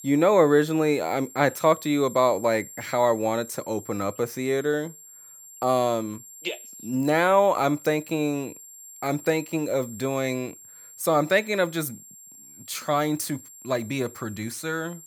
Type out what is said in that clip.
you know originally I'm I talked to you about like how I wanted to open up a theater. Um yes. now I'm thinking I'm thinking of doing so I'm thinking of just Trying to like be a producer,